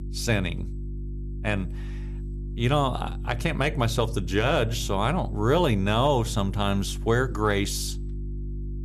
sinning and you know I can't make myself the judge so I don't really know sometimes where grace